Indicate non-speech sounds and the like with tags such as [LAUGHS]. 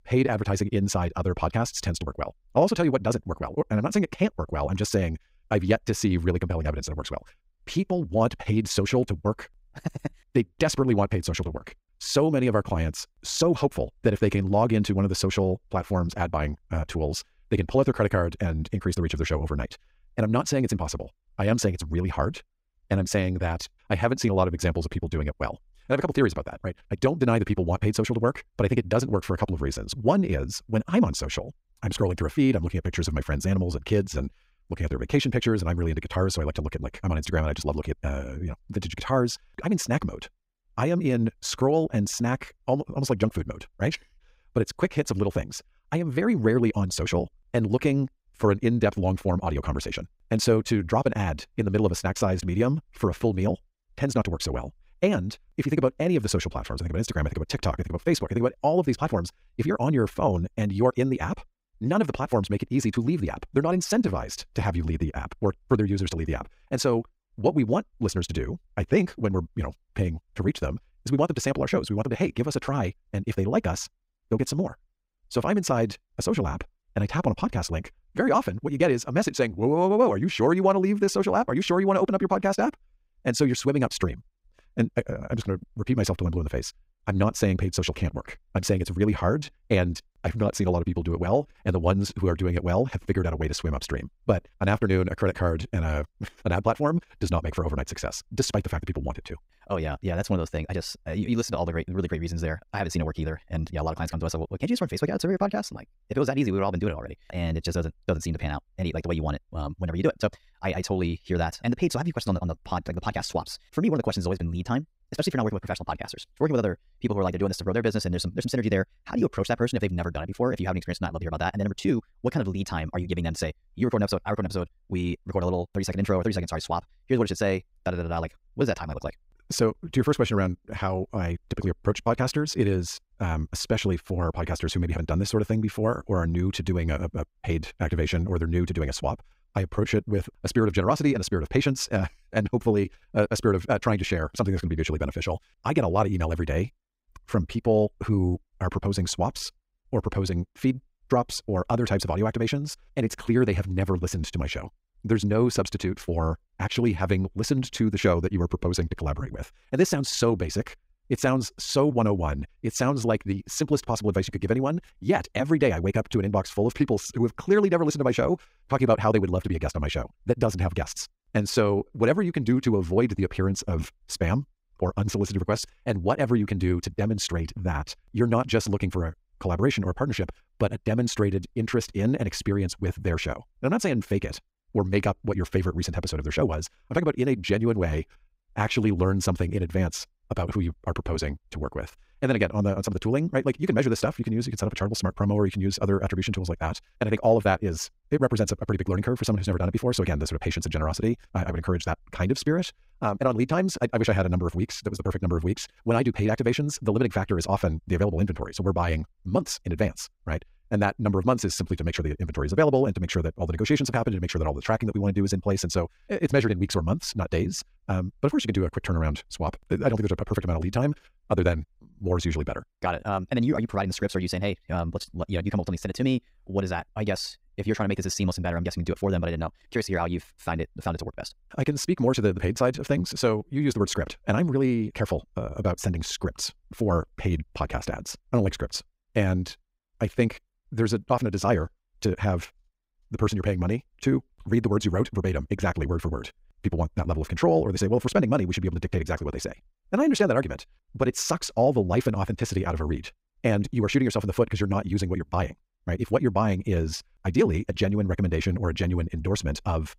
paid advertising inside other podcasts tends to work well. I'll also tell you what doesn't work well. Or, and I'm not saying it can't work well. I'm just saying i've yet to see really compelling evidence that it works well. people want paid social to work. [LAUGHS] they desperately want paid social to work. so many of our clients, so hopeful that if they can log into one of the social platforms' ad buying uh, tools, they can pull out their credit card and increase the reach of their show overnight. and i'm not saying it's impossible. i am saying it's really hard. And I'm saying that I haven't seen a lot of examples of people doing it well. And I have a couple of theories about that, right? I don't deny that people want paid social to work, but I think it doesn't work for a couple of reasons. One is, when I'm on social, I'm scrolling through a feed, I'm looking at pictures of my friends' animals and kids and looking at their vacation pictures, and I'm really into guitars, so I like to look at like I'm on Instagram and I just love looking at, uh, you know, vintage guitars. I'm in snack mode. I am in scroll and snack, almost like junk food mode, right? But it's quick hits of little things. I am very rarely on social and looking for an in depth, long form audio conversation. And so to drop an ad in the middle of a snack sized medium for a full meal tends not to work so well. And if you think about any of the social platforms, I think about Instagram, I think about TikTok, I think about Facebook, I think about all of these platforms, if you're on your phone and you're in the app, none of the platforms make it easy to leave the app. They're not incentivized to have you leave the app or for their users to leave the app. And so what we want listeners to do, I think when we're, you know, paying to reach them, is we want them to sample our shows. We want them to, hey, give us a try. And if they like us, go get some more. So if I'm inside a social app and I tap on a podcast link, very often what you get is a message saying, whoa, whoa, whoa, whoa, whoa, are you sure you want to leave this social app? Are you sure you want to open up your podcast app? And so you're swimming upstream. And I, uh, I'm just going to repeat myself till I'm blue in the face. I'm not saying paid social can't work. I'm saying it's really hard and I've not seen a lot of people do it well and the ones who are doing it well have figured out a way to swim upstream. but an afternoon a credit card and a an ad platform does not make for overnight success despite the fact that people want it to oh yeah yeah that's one of those things I just uh, you, you listen to all the great really great reasons there. I haven't seen it work either, and yeah, a lot of clients come to us like, "Well, well can't you just run Facebook ads over your podcast?" I'm like, if it was that easy, we would have all been doing it already. And it just doesn't doesn't seem to pan out any like the way you want it um, whenever you do it. So, I, I totally hear that. And the paid, so I have a few questions on the on the pod like the podcast swaps. For me, one of the questions has always been lead time, especially if you're not working with professional podcasters. If you're working with other people who are like they're doing this to grow their business, and there's some there's some synergy there. How do you approach that person if they've never done it before? If you have any experience, not, I'd love to hear about that. And then number two, what kind of lead time are you giving them to say, you record an episode, I record an episode, we record a little 30-second intro or 30-second, sorry, swap. Here's what it should say, da-da-da-da-da. Like, what does that timeline look like? So to your first question around how I typically approach podcasters, it is... Um, especially for podcasters who maybe haven't done this sort of thing before or are new to doing a, a, a paid activation or they're new to doing a swap. I approach it with a spirit of generosity and a spirit of patience uh, and hopefully a, a spirit of uh, trying to share something that's going to be mutually beneficial. I get a lot of email every day from people who are proposing swaps. Or proposing feed drops or other types of audio activations. And it's clear they have never listened to my show. There's no substitute for actually having listened to the show that you are proposing to collaborate with. And this sounds so basic. It sounds so 101. It sounds like the simplest possible advice you could give anyone. Yet every day I wake up to an inbox full of people who have clearly never listened to my show talking about how they would love to be a guest on my show that doesn't have guests. And so, whatever you can do to avoid the appearance of spam or unsolicited requests, and whatever you can do to demonstrate that you're not just looking for a collaboration or a partnership. But a demonstrated interest in and experience with their show, and I'm not saying fake it or make up what your favorite recent episode of their show was. I'm talking about in a genuine way, actually learn something in advance about who you are proposing to work with, and then again on the on some of the tooling, right? Like you can measure this stuff. You can use you can set up a chartable smart promo, or you can use other attribution tools like that. And I think all of that is, it represents a, a pretty big learning curve for someone who's never done it before. So, again, the sort of patience and generosity, I, I would encourage that kind of spirit. Um, and on lead times, I, I wish I had a number of weeks that was the perfect number of weeks. When I do paid activations, the limiting factor is often the available inventory. So, we're buying months in advance, right? And that number of months is simply to make sure the inventory is available, and to make sure that all the negotiations have happened, and to make sure that all the tracking that we want to do is in place. And so, it's measured in weeks or months, not days. Um, but of course, you can do a quick turnaround swap. I don't think there's a, a perfect amount of lead time. Other than more is usually better. Got it. Um, and then you are you providing the scripts, or are you saying, "Hey, um, let's let, you know, you come up with something, send it to me." What is that? I guess. If you're trying to make this as seamless and better, I'm guessing you'd do it for them, but I didn't know. Curious to hear how you've it, found it to work best. I can speak more to the, the paid side of things. So you use the word script, and I'm really careful uh, about sending scripts for paid podcast ads. I don't like scripts. And I think there's a often a desire to have the person you're paying money to Read the words you wrote verbatim, exactly word for word. People want that level of control, or they say, well, if we're spending money, we should be able to dictate exactly what they say. And I understand that argument, but it sucks all the life and authenticity out of a read. And you are shooting yourself in the foot because you're not using what you're buying, right? If what you're buying is ideally a genuine recommendation or a genuine endorsement of